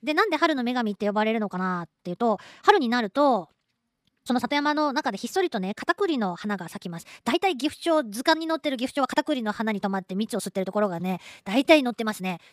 。で、なんで春の女神って呼ばれるのかなっていうと、春になると、その里山の中でひっそりとね、カタクリの花が咲きます。だいギフチョウ、図鑑に載ってるギフチョウはカタクリの花に泊まって蜜を吸ってるところがね、だいたい載ってますね